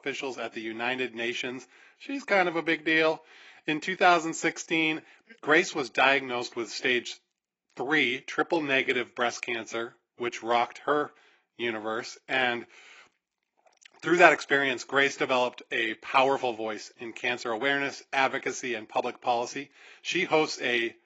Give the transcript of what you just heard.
at the United Nations. She's kind of a big deal. In 2016, Grace was diagnosed with stage three triple negative breast cancer. Which rocked her universe. And through that experience, Grace developed a powerful voice in cancer awareness, advocacy, and public policy. She hosts a